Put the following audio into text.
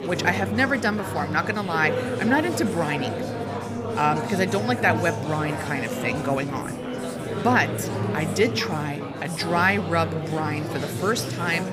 which I have never done before. I'm not going to lie. I'm not into brining um, because I don't like that wet brine kind of thing going on. But I did try a dry rub brine for the first time.